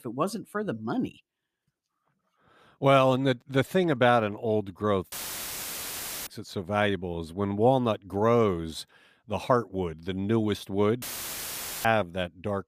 it wasn't for the money? Well, and the, the thing about an old growth makes it so valuable is when walnut grows, the heartwood, the newest wood, have that